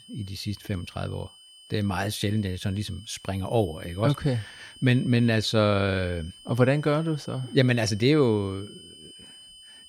i de sidste 35 år. Det er meget sjældent, det sådan ligesom springer over, ikke også. Okay. Men men altså og hvordan gør du så? Jamen altså det er jo